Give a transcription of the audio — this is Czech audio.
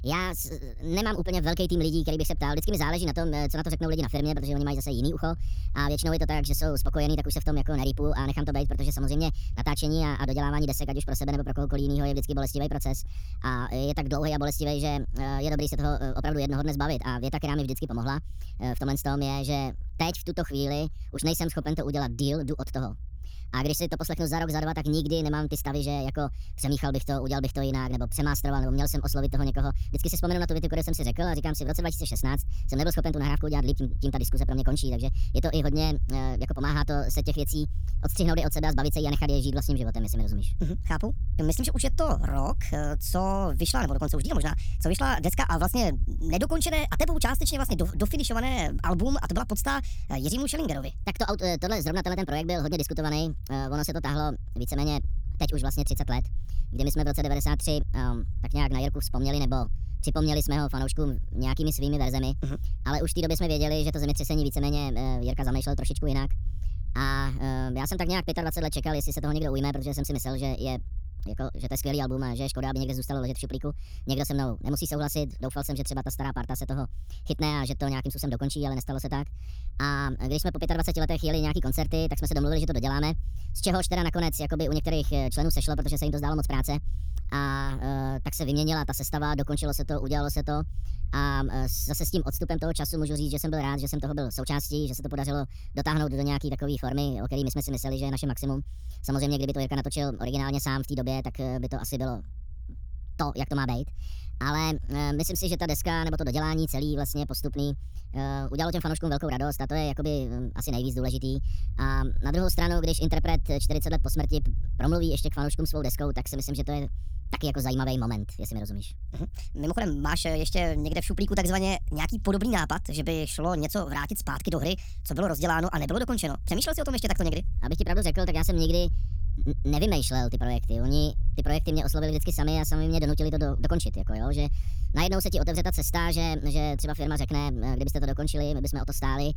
já s, nemám úplně velký tým lidí, který bych se ptal. Vždycky mi záleží na tom, co na to řeknou lidi na firmě, protože oni mají zase jiný ucho. A většinou je to tak, že jsou spokojený, tak už se v tom jako nerýpu a nechám to být, protože samozřejmě natáčení a, a dodělávání desek, ať už pro sebe nebo pro kohokoliv jiného, je vždycky bolestivý proces. A je tak dlouhej a bolestivej, že je dobrý se toho opravdu jednoho dne zbavit. A věta, která mi vždycky pomohla v tomhle tom, je, že teď v tuto chvíli už nejsem schopen to udělat díl, jdu od toho. A když si to poslechnu za rok, za dva, tak nikdy nemám ty stavy, že jako přemíchal bych to, udělal bych to jinak, nebo přemástroval, nebo měl jsem oslovit toho někoho. Vždycky si vzpomenu na tu větu, kterou jsem si řekl a říkám si, v roce 2016 jsem nebyl schopen tu nahrávku udělat líp, tím, tím ta diskuze pro mě končí. Takže je to i hodně, e, jako pomáhá to se těch věcí odstřihnout i od sebe a zbavit se jí a nechat je žít vlastním životem, jestli mi rozumíš. Chápu. Myslím, že už je to rok, co vyšla, nebo dokonce už díl možná, co vyšla deska a vlastně nedokončené a tebou částečně vlastně do, dofinišované album a to byla podsta Jiřímu Schellingerovi. Tak to, tohle, zrovna tenhle ten projekt byl hodně diskutovaný, ono se to tahlo víceméně teď už vlastně 30 let, kdy my jsme v roce 93 tak nějak na Jirku vzpomněli nebo připomněli jsme ho fanouškům nějakými svými verzemi, mm-hmm. ale už v té době jsme věděli, že to zemětřesení víceméně e, Jirka zamýšlel trošičku jinak a e, já jsem tak nějak 25 let čekal, jestli se toho někdo ujme, protože jsem si myslel, že je jako, že to je skvělý album a že je škoda, aby někde zůstalo ležet v šuplíku. Někdo se mnou nemusí souhlasit, doufal jsem, že třeba ta stará parta se toho chytne a že to nějakým způsobem dokončí, ale nestalo se tak. A když jsme po 25 letech jeli nějaký koncerty, tak jsme se domluvili, že to doděláme, z čehož teda nakonec jakoby u některých členů sešlo, protože se jim to zdálo moc práce a e, tak se vyměnila ta sestava, dokončilo se to, udělalo se to a e, zase s tím odstupem toho času můžu říct, že jsem byl rád, že jsem toho byl součástí, že se to podařilo dotáhnout do nějaké takové formy, o které jsme si mysleli, že je naše maximum. Samozřejmě, kdyby to Jirka natočil originálně sám v té době, tak by to asi bylo to, jak to má být. Ale myslím si, že ta deska nebo to dodělání celý vlastně postupný udělalo těm fanouškům velkou radost a to je jakoby asi nejvíc důležitý. A na druhou stranu, když interpret 40 let po smrti promluví ještě k fanouškům svou deskou, tak si myslím, že to je Taky jako zajímavý moment, jestli mi rozumíš. Mm-hmm. Mimochodem, máš ještě někde v šuplíku takzvaně nějaký podobný nápad, že by šlo něco vrátit zpátky do hry, co bylo rozděláno a nebylo dokončeno. Přemýšlel si o tom ještě takto někdy? Abych ti pravdu řekl, tak já jsem nikdy nevymýšlel ty projekty. Oni ty projekty mě oslovili vždycky sami a sami mě donutili to do, dokončit, jako jo, že... Najednou se ti otevře ta cesta, že že třeba firma řekne: Kdybyste to dokončili, my bychom o to stáli,